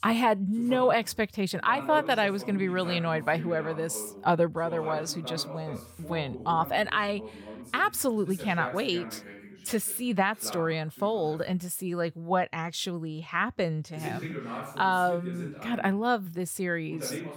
i had no expectation i thought that i was going to be really annoyed by whoever this other brother was who just went went off and i absolutely cannot wait to see that story unfold and to see like what actually happened to him um god i love this series